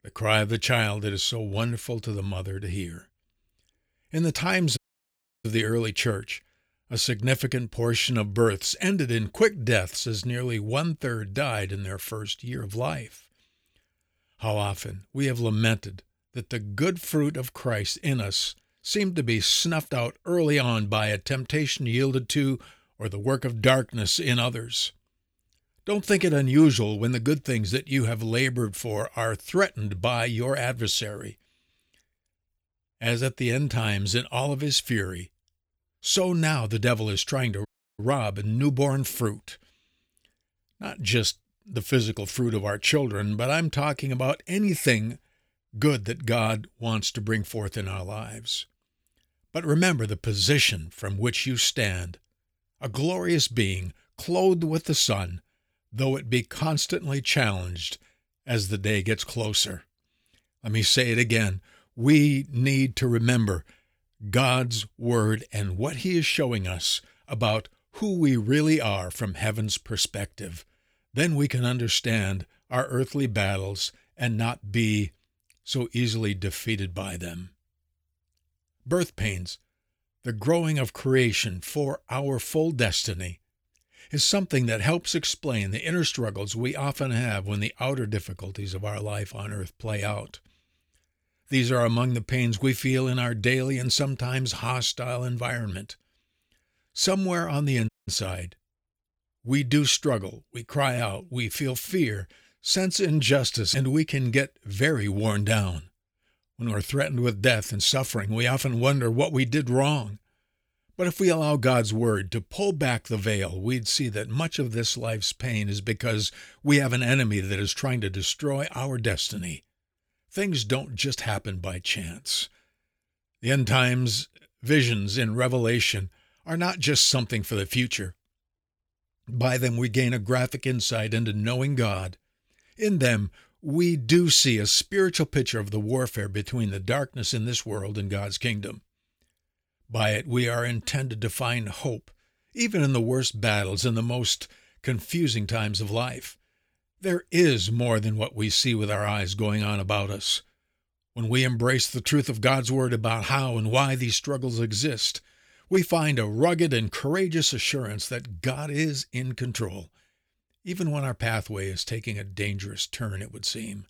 the cry of the child that is so wonderful to the mother to hear. In the times of the early church, a significant portion of births ended in quick deaths, as nearly one third died in their first year of life. How often we have lamented that the good fruit of Christ in us seemed to be snuffed out early on by a temptation yielded to or the work of darkness in others. Don't think it unusual when the good things that you have labored for are threatened by your adversary. As at the end times in all of his fury so now the devil is trying to rob a newborn fruit. Not just the physical fruit of our children, but I'm talking about anything good that God wants to bring forth in our lives. But remember the position from which you stand, a glorious being clothed with the sun Though it be constantly challenged as the day gets closer. Let me say it again we need to remember God's Word and what He is showing us about who we really are from heaven's perspective. Then we can understand our earthly battles and not be so easily defeated by them. Birth pains, the growing of creation for our full destiny. Is something that helps explain the inner struggles we often have when the outer difficulties of our life on earth play out. These are among the pains we feel in our daily and sometimes hostile environment. Somewhere on the inside, we do struggle, we cry out, we feel fear, sense injustice, and we can get very worn down. When we're threatened with death and suffering, we often wonder what we did wrong. But if we allow God's word to pull back the veil, we'd see that much of this life's pain is because we have an enemy that is trying to destroy our destiny. Things don't just happen by chance. The end times visions in Revelation are not just something for the future. By them, we gain a graphic insight into knowing God. In them, we do see a spiritual picture of the warfare between the darkness in this world and God's kingdom. By it, we are intended to find hope, even in the worst battles and the most confusing times of life. There is more than what we see with our eyes going on about us. When we embrace the truth of God's Word about how and why these struggles exist, we find a rugged and courageous assurance that God is in control, even when our pathway is taking a dangerous turn, it would seem.